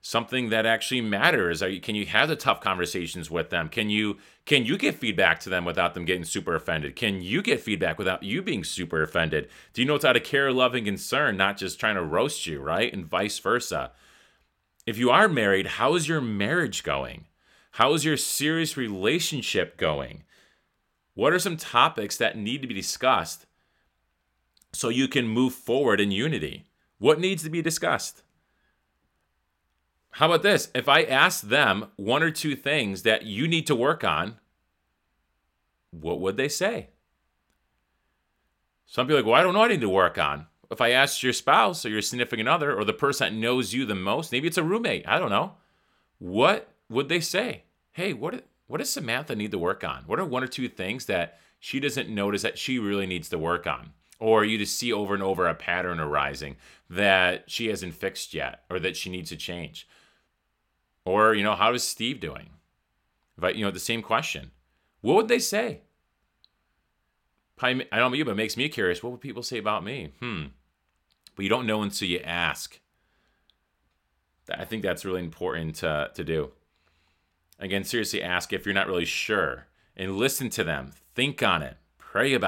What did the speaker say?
something that actually matters? Are you, can you have the tough conversations with them? Can you, can you get feedback to them without them getting super offended? Can you get feedback without you being super offended? Do you know it's out of care, love, and concern, not just trying to roast you, right? And vice versa. If you are married, how is your marriage going? How is your serious relationship going? What are some topics that need to be discussed so you can move forward in unity? What needs to be discussed? How about this? If I ask them one or two things that you need to work on, what would they say? Some people are like, well, I don't know what I need to work on. If I asked your spouse or your significant other or the person that knows you the most, maybe it's a roommate. I don't know. What would they say? Hey, what? Are, what does Samantha need to work on? What are one or two things that she doesn't notice that she really needs to work on? Or you just see over and over a pattern arising that she hasn't fixed yet or that she needs to change. Or, you know, how is Steve doing? But, you know, the same question. What would they say? I don't know you, but it makes me curious. What would people say about me? Hmm. But you don't know until you ask. I think that's really important to, to do again seriously ask if you're not really sure and listen to them think on it pray